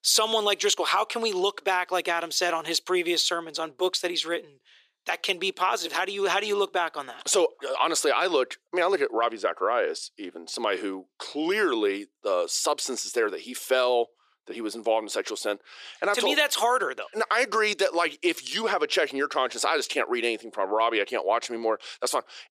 someone like Driscoll, how can we look back, like Adam said, on his previous sermons, on books that he's written? that can be positive how do you how do you look back on that so uh, honestly i look i mean i look at robbie zacharias even somebody who clearly the substance is there that he fell that he was involved in sexual sin and I to told, me that's harder though and i agree that like if you have a check in your conscience i just can't read anything from robbie i can't watch him anymore that's fine